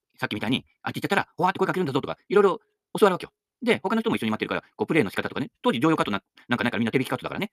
きみたいにあっち行っちゃったらホワーって声かけるんだぞとかいろいろ教わるわけよで他の人も一緒に待ってるからこうプレーの仕方とかね当時常用カットな,なんかないからみんな手引きカットだからね